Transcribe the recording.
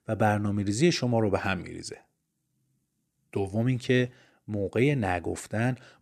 و برنامه ریزی شما رو به هم می ریزه. دوم این که موقع نگفتن